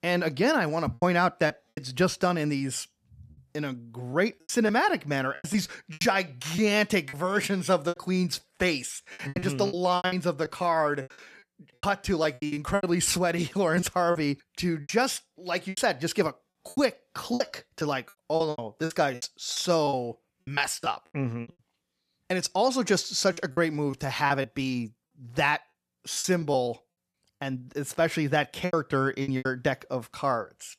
And again, I want to point out that it's just done in these, in a great cinematic manner, as these gigantic versions of the Queen's face and mm-hmm. just the lines of the card. Cut to like the incredibly sweaty Lawrence Harvey to just, like you said, just give a quick click to like, Oh no, this guy's so messed up. Mm-hmm. And it's also just such a great move to have it be that symbol and especially that character in your deck of cards